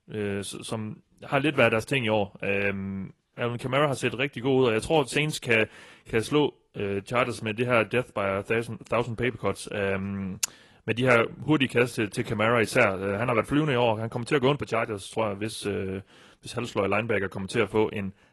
som har lidt været deres ting i år. Alvin uh, Kamara har set rigtig god ud, og jeg tror, at Saints kan kan slå, Chargers med det her Death by a Thousand, thousand Paper Cuts, um, med de her hurtige kast til Kamara især. Uh, han har været flyvende i år, han kommer til at gå ind på Chargers, tror jeg, hvis, uh, hvis Halsløj Linebacker kommer til at få en